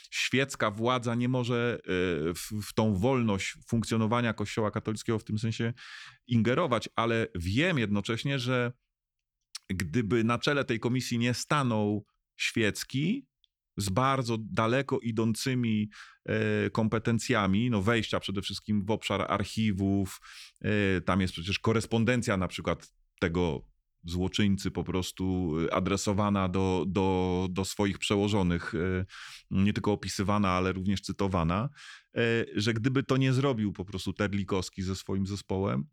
świecka władza nie może w, w tą wolność funkcjonowania Kościoła katolickiego w tym sensie ingerować, ale wiem jednocześnie, że gdyby na czele tej komisji nie stanął świecki z bardzo daleko idącymi kompetencjami no wejścia przede wszystkim w obszar archiwów, tam jest przecież korespondencja na przykład tego Złoczyńcy, po prostu adresowana do, do, do swoich przełożonych, nie tylko opisywana, ale również cytowana, że gdyby to nie zrobił po prostu Terlikowski ze swoim zespołem,